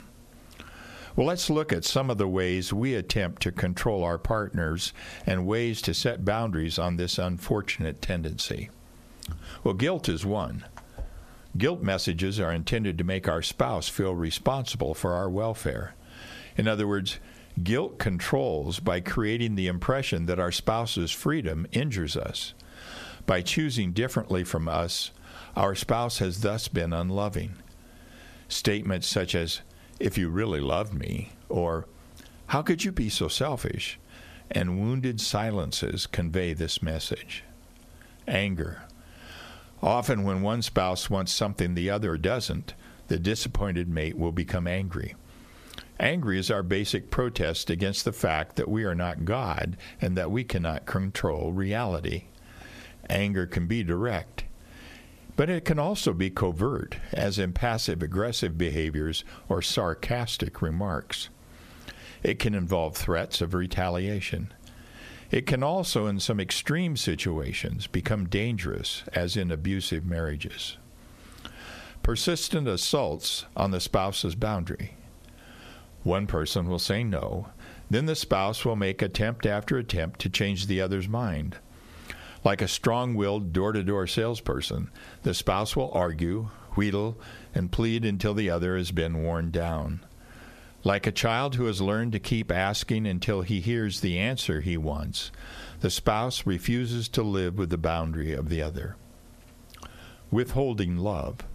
Well, let's look at some of the ways we attempt to control our partners and ways to set boundaries on this unfortunate tendency. Well, guilt is one. Guilt messages are intended to make our spouse feel responsible for our welfare. In other words guilt controls by creating the impression that our spouse's freedom injures us by choosing differently from us our spouse has thus been unloving statements such as if you really love me or how could you be so selfish and wounded silences convey this message anger often when one spouse wants something the other doesn't the disappointed mate will become angry Angry is our basic protest against the fact that we are not God and that we cannot control reality. Anger can be direct, but it can also be covert, as in passive-aggressive behaviors or sarcastic remarks. It can involve threats of retaliation. It can also, in some extreme situations, become dangerous, as in abusive marriages. Persistent assaults on the spouse's boundary. One person will say no, then the spouse will make attempt after attempt to change the other's mind. Like a strong willed door to door salesperson, the spouse will argue, wheedle, and plead until the other has been worn down. Like a child who has learned to keep asking until he hears the answer he wants, the spouse refuses to live with the boundary of the other. Withholding Love.